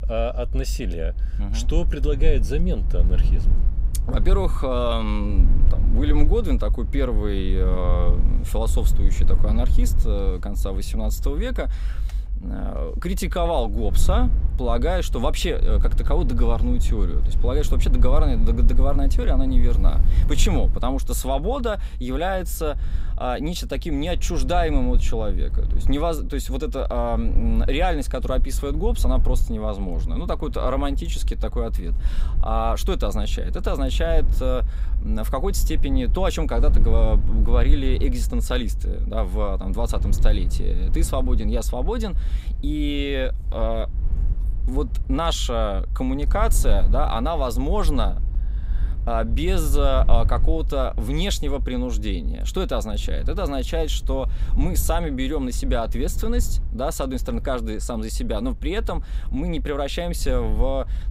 а, от насилия. Uh-huh. Что предлагает замен-то анархизм? Во-первых, там, Уильям Годвин, такой первый философствующий такой анархист конца XVIII века, критиковал Гопса, полагая, что вообще как таковую договорную теорию, то есть полагая, что вообще договорная, договорная теория, она неверна. Почему? Потому что свобода является нечто таким неотчуждаемым от человека. То есть, невоз... то есть вот эта реальность, которую описывает Гопс, она просто невозможна. Ну, такой романтический такой ответ. А что это означает? Это означает в какой-то степени то, о чем когда-то говорили экзистенциалисты да, в там, 20-м столетии. Ты свободен, я свободен. И э, вот наша коммуникация, да, она возможна без какого-то внешнего принуждения. Что это означает? Это означает, что мы сами берем на себя ответственность, да, с одной стороны, каждый сам за себя, но при этом мы не превращаемся в